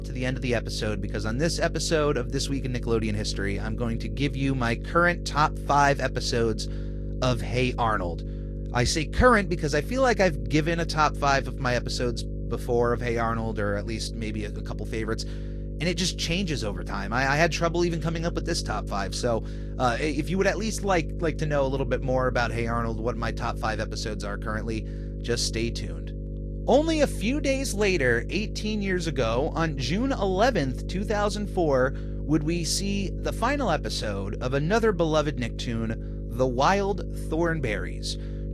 to the end of the episode because on this episode of this week in Nickelodeon history, I'm going to give you my current top five episodes. Of Hey Arnold, I say current because I feel like I've given a top five of my episodes before of Hey Arnold, or at least maybe a, a couple favorites, and it just changes over time. I, I had trouble even coming up with this top five, so uh, if you would at least like like to know a little bit more about Hey Arnold, what my top five episodes are currently, just stay tuned. Only a few days later, eighteen years ago, on June eleventh, two thousand four, would we see the final episode of another beloved Nicktoon. The Wild Thornberries,